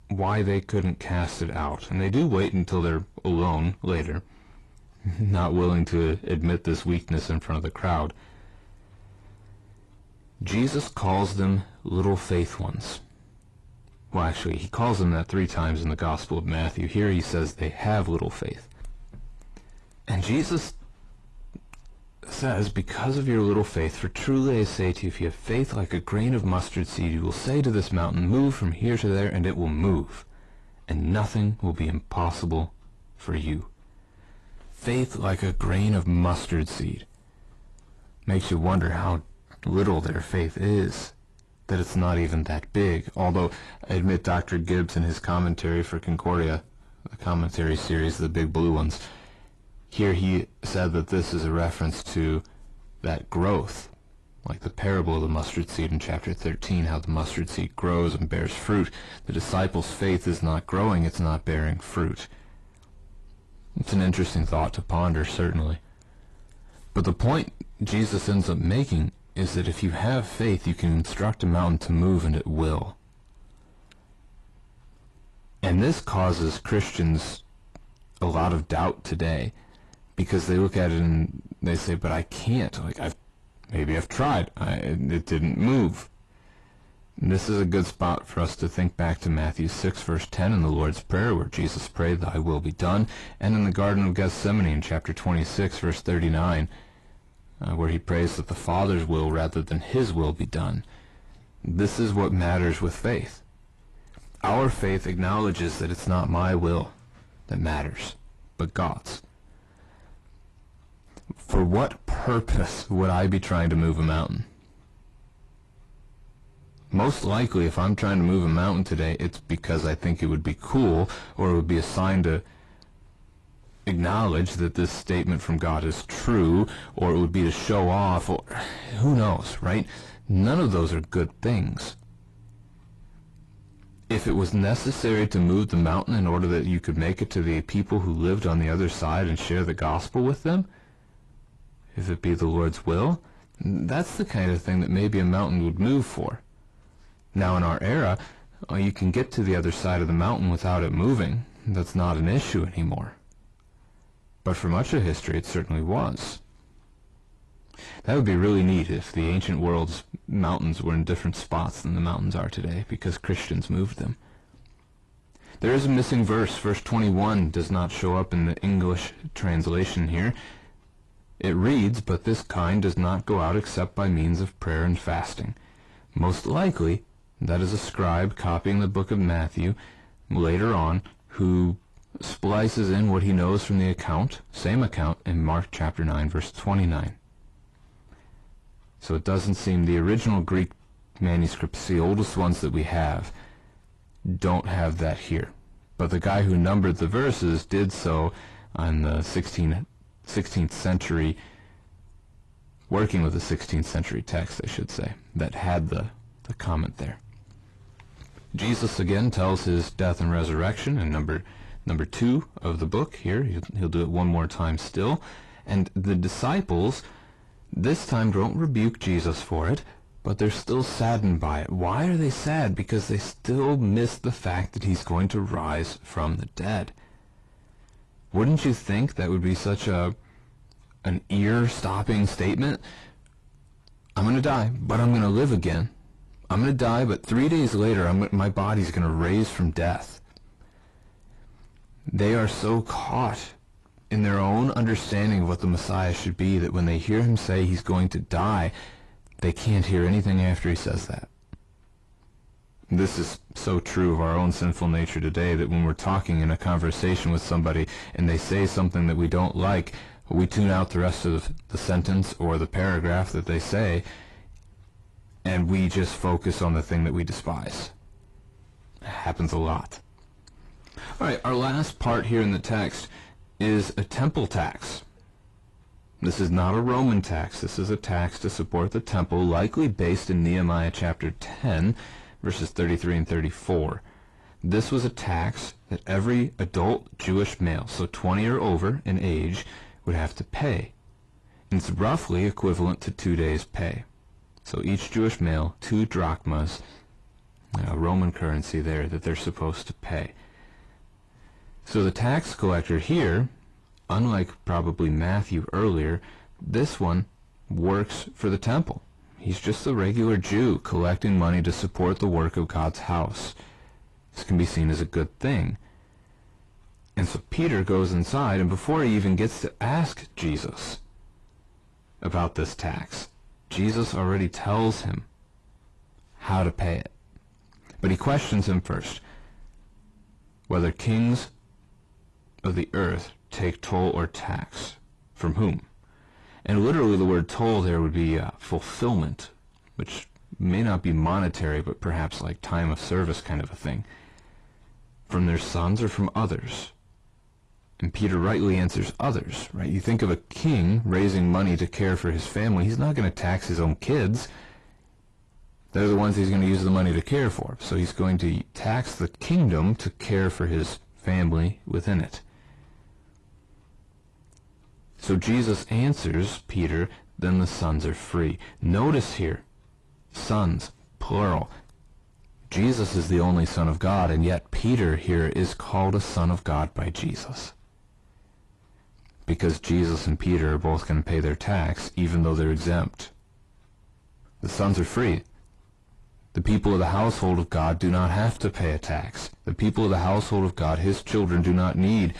why they couldn't cast it out, and they do wait until they're alone later, not willing to admit this weakness in front of the crowd, Jesus calls them little faith ones. Well, actually, he calls them that three times in the Gospel of Matthew. Here he says they have little faith. And Jesus says because of your little faith for truly i say to you if you have faith like a grain of mustard seed you will say to this mountain move from here to there and it will move and nothing will be impossible for you faith like a grain of mustard seed. makes you wonder how little their faith is that it's not even that big although i admit dr gibbs in his commentary for concordia the commentary series the big blue ones. Here he said that this is a reference to that growth, like the parable of the mustard seed in chapter 13, how the mustard seed grows and bears fruit. The disciples' faith is not growing, it's not bearing fruit. It's an interesting thought to ponder, certainly. But the point Jesus ends up making is that if you have faith, you can instruct a mountain to move and it will. And this causes Christians a lot of doubt today. Because they look at it and they say, But I can't. Like I've maybe I've tried. I it didn't move. And this is a good spot for us to think back to Matthew six, verse ten in the Lord's Prayer, where Jesus prayed, Thy will be done, and in the Garden of Gethsemane in chapter twenty six, verse thirty nine, uh, where he prays that the Father's will rather than his will be done. This is what matters with faith. Our faith acknowledges that it's not my will that matters, but God's for what purpose would i be trying to move a mountain most likely if i'm trying to move a mountain today it's because i think it would be cool or it would be a sign to acknowledge that this statement from god is true or it would be to show off or who knows right none of those are good things if it was necessary to move the mountain in order that you could make it to the people who lived on the other side and share the gospel with them if it be the Lord's will, that's the kind of thing that maybe a mountain would move for. Now, in our era, you can get to the other side of the mountain without it moving. That's not an issue anymore. But for much of history, it certainly was. That would be really neat if the ancient world's mountains were in different spots than the mountains are today because Christians moved them. There is a missing verse. Verse 21 does not show up in the English translation here it reads but this kind does not go out except by means of prayer and fasting most likely that is a scribe copying the book of matthew later on who splices in what he knows from the account same account in mark chapter 9 verse 29 so it doesn't seem the original greek manuscripts the oldest ones that we have don't have that here but the guy who numbered the verses did so on the 16th 16th century working with a 16th century text I should say that had the, the comment there Jesus again tells his death and resurrection in number number 2 of the book here he'll do it one more time still and the disciples this time don't rebuke Jesus for it but they're still saddened by it why are they sad because they still miss the fact that he's going to rise from the dead wouldn't you think that would be such a an ear-stopping statement? I'm going to die, but I'm going to live again. I'm going to die, but 3 days later I my body's going to raise from death. They are so caught in their own understanding of what the Messiah should be that when they hear him say he's going to die, they can't hear anything after he says that this is so true of our own sinful nature today that when we're talking in a conversation with somebody and they say something that we don't like we tune out the rest of the sentence or the paragraph that they say and we just focus on the thing that we despise. It happens a lot all right our last part here in the text is a temple tax this is not a roman tax this is a tax to support the temple likely based in nehemiah chapter 10. Verses 33 and 34. This was a tax that every adult Jewish male, so 20 or over in age, would have to pay. And it's roughly equivalent to two days' pay. So each Jewish male, two drachmas, a Roman currency there that they're supposed to pay. So the tax collector here, unlike probably Matthew earlier, this one works for the temple he's just a regular Jew collecting money to support the work of God's house this can be seen as a good thing and so peter goes inside and before he even gets to ask jesus about this tax jesus already tells him how to pay it but he questions him first whether kings of the earth take toll or tax from whom and literally, the word toll there would be uh, fulfillment, which may not be monetary, but perhaps like time of service kind of a thing, from their sons or from others. And Peter rightly answers others, right? You think of a king raising money to care for his family. He's not going to tax his own kids, they're the ones he's going to use the money to care for. So he's going to tax the kingdom to care for his family within it. So Jesus answers Peter, then the sons are free. Notice here, sons, plural. Jesus is the only son of God, and yet Peter here is called a son of God by Jesus. Because Jesus and Peter are both going to pay their tax, even though they're exempt. The sons are free. The people of the household of God do not have to pay a tax. The people of the household of God, his children, do not need